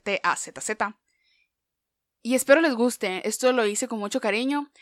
z y espero les guste, esto lo hice con mucho cariño,